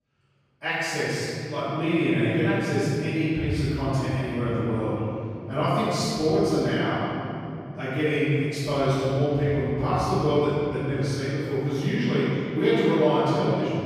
access like media now, you can access any piece of content anywhere in the world. And I think sports are now are getting exposed to more people in parts of the world that they've never seen before. Because usually we had to rely on television.